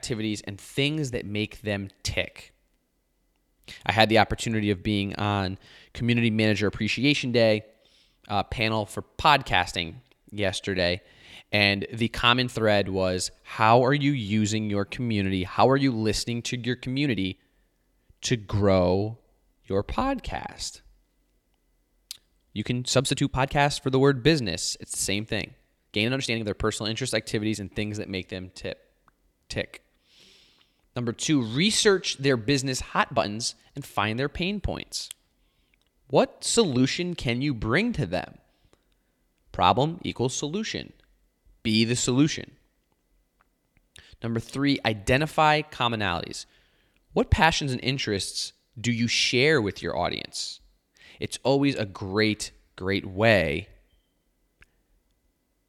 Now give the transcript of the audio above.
and things that make them tick. I had the opportunity of being on Community Manager Appreciation Day. Uh, panel for podcasting yesterday, and the common thread was how are you using your community? How are you listening to your community to grow your podcast? You can substitute podcast for the word business. It's the same thing. Gain an understanding of their personal interest activities, and things that make them tip, tick. Number two, research their business hot buttons and find their pain points. What solution can you bring to them? Problem equals solution. Be the solution. Number three, identify commonalities. What passions and interests do you share with your audience? It's always a great, great way